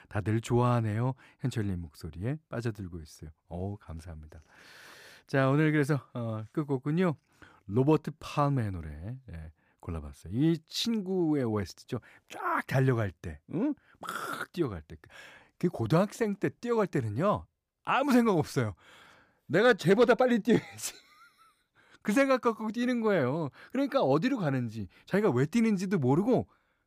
다들 좋아하네요 현철님 목소리에 빠져들고 있어요. 오 감사합니다. 자 오늘 그래서 어, 끝없군요 로버트 파의노 예. 네, 골라봤어요. 이 친구의 오스티죠. 쫙 달려갈 때, 응? 막 뛰어갈 때. 그 고등학생 때 뛰어갈 때는요 아무 생각 없어요. 내가 쟤보다 빨리 뛰어야지. 그 생각 갖고 뛰는 거예요. 그러니까 어디로 가는지, 자기가 왜 뛰는지도 모르고